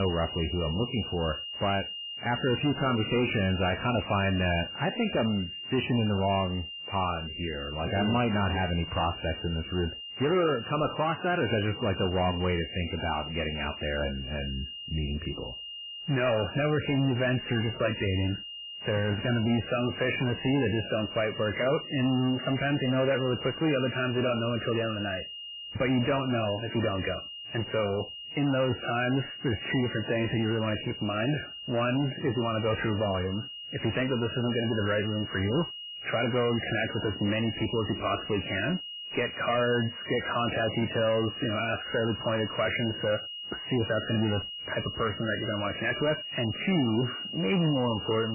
roughly who I'm looking for, but after a few conversations, I kind of find that I think I'm fishing in the wrong pond here. Like I might not have any prospects in this room. Do you ever come across that, or is that just like the wrong way to think about getting out there and and meeting people? No, networking events are just like dating. There's going to be some fish in the sea that just don't quite work out, and sometimes you know that really quickly. Other times you don't know until the end of the night but you don't know if you don't go and so in those times there's two different things that you really want to keep in mind one is you want to go through volume if you think that this isn't going to be the right room for you try to go and connect with as many people as you possibly can get cards get contact details you know ask fairly pointed questions to see if that's going to be the type of person that you're going to want to connect with and two maybe more